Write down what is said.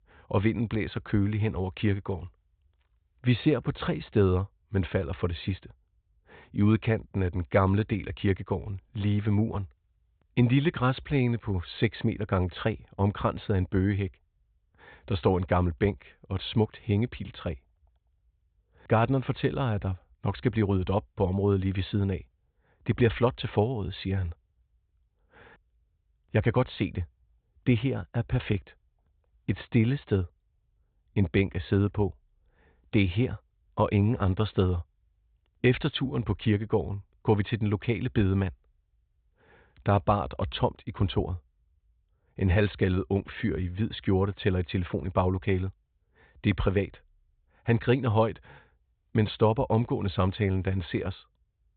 og vinden blæser kølig hen over kirkegården. Vi ser på tre steder, men falder for det sidste. I udkanten af den gamle del af kirkegården, lige ved muren. En lille græsplæne på 6 meter gange 3 omkranset af en bøgehæk. Der står en gammel bænk og et smukt hængepiltræ. Gardneren fortæller, at der nok skal blive ryddet op på området lige ved siden af. Det bliver flot til foråret, siger han. Jeg kan godt se det. Det her er perfekt. Et stille sted. En bænk at sidde på. Det er her, og ingen andre steder. Efter turen på kirkegården går vi til den lokale bedemand, der er bart og tomt i kontoret. En halvskaldet ung fyr i hvid skjorte tæller i telefon i baglokalet. Det er privat. Han griner højt, men stopper omgående samtalen, da han ser os.